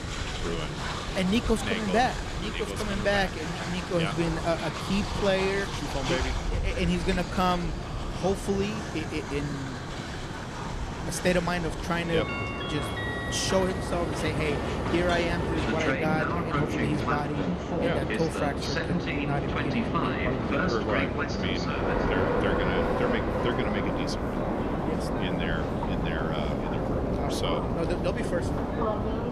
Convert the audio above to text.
Bruin and Nico's Nagle. coming back. Nico's Nagle's coming, coming back. back, and Nico has yeah. been a, a key player. Shoe phone baby, and he's gonna come hopefully in a state of mind of trying to yep. just show himself and say, "Hey, here I am. This is what I got." And hopefully his body and yeah. that toe fracture can not impede him from being part of the team. And Uruguay, I mean, they're they're gonna they're make they're gonna make a decent run. Yes, in are. their in their uh, in their group. Absolutely. So. No, they'll be first in the group.